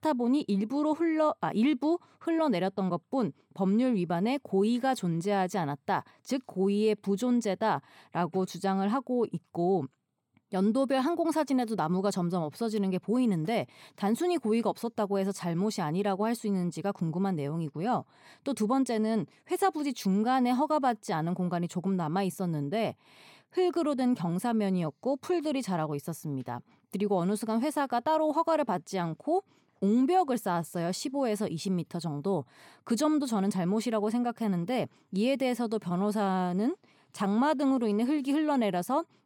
보니 일부로 흘러 아 일부 흘러 내렸던 것뿐 법률 위반의 고의가 존재하지 않았다, 즉 고의의 부존재다라고 주장을 하고 있고. 연도별 항공사진에도 나무가 점점 없어지는 게 보이는데 단순히 고의가 없었다고 해서 잘못이 아니라고 할수 있는지가 궁금한 내용이고요. 또두 번째는 회사 부지 중간에 허가받지 않은 공간이 조금 남아 있었는데 흙으로 된 경사면이었고 풀들이 자라고 있었습니다. 그리고 어느 순간 회사가 따로 허가를 받지 않고 옹벽을 쌓았어요. 15에서 20미터 정도. 그 점도 저는 잘못이라고 생각하는데 이에 대해서도 변호사는 장마 등으로 인해 흙이 흘러내려서